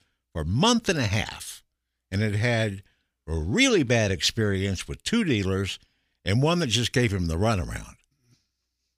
for a month and a half and had had a really bad experience with two dealers and one that just gave him the runaround.